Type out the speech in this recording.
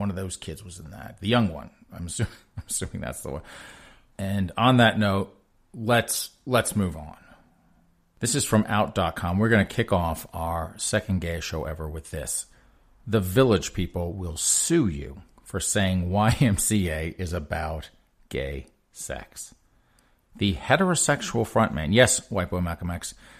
one of those kids was in that. The young one, I'm assuming, I'm assuming that's the one. And on that note, let's, let's move on. This is from Out.com. We're going to kick off our second gay show ever with this. The Village People will sue you for saying YMCA is about gay sex. The heterosexual frontman, yes, White Boy Malcolm X,